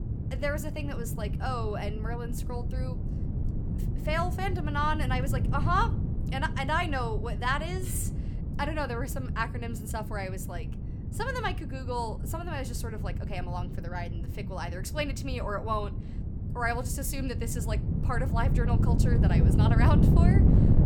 there was a thing that was like, "Oh, and Merlin scrolled through fail fandom anon, and I was like, "Uh huh," and I, and I know what that is. I don't know. There were some acronyms and stuff where I was like, some of them I could Google, some of them I was just sort of like, "Okay, I'm along for the ride," and the fic will either explain it to me or it won't or I will just assume that this is like part of live journal culture that I was not around for.